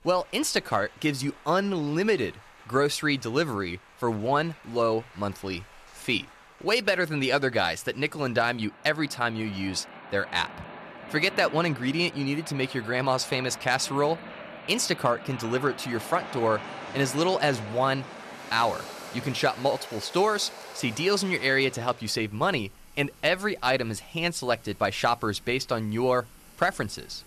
Well, Instacart gives you unlimited grocery delivery for one low monthly fee. Way better than the other guys that nickel and dime you every time you use their app. Forget that one ingredient you needed to make your grandma's famous casserole. Instacart can deliver it to your front door in as little as one hour. You can shop multiple stores, see deals in your area to help you save money, and every item is hand selected by shoppers based on your preferences.